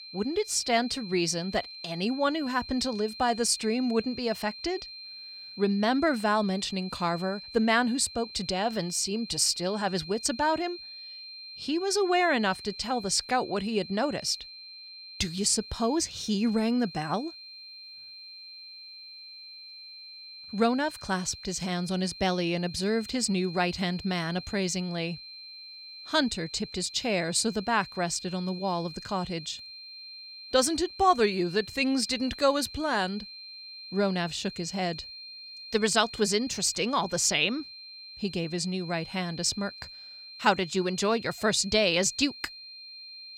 wouldn't it stand to reason that anyone who happened to live by the stream wouldn't be affected? Remember Val mentioning Carver, the man who spoke to Dev and seemed to still have his wits about him? He was aware enough to tell the scout what he had noticed. Do you suppose he rang the bell? Ronav clasped his hands on his belly and observed his new right hand man appraisingly. Hunter tipped his chair so the back rested on the wall of the cottage. Doesn't it bother you that things didn't go as planned? Ronav shook his head. The result was interesting, all the same. He gave his new right hand a smirk. How did you enjoy your first day as Duke?